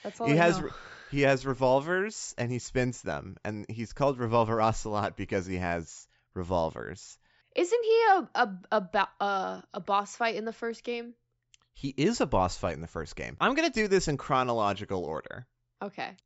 That's all he, has re- he has revolvers and he spins them. And he's called Revolver Ocelot because he has revolvers. Isn't he a, a, a, a, a, a boss fight in the first game? He is a boss fight in the first game. I'm going to do this in chronological order. Okay.